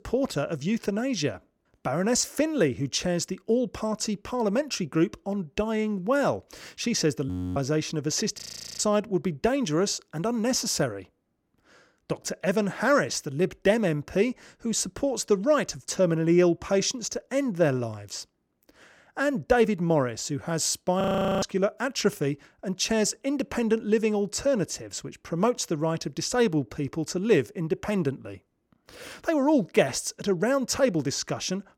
of euthanasia. Baroness Finlay, who chairs the all party parliamentary group on dying well. She says the legalisation of assisted suicide would be dangerous and unnecessary. Dr Evan Harris, the Lib Dem MP, who supports the right of terminally ill patients to end their lives. And David Morris, who has spinal muscular atrophy and chairs Independent Living Alternatives, which promotes the right of disabled people to live independently. They were all guests at a round table discussion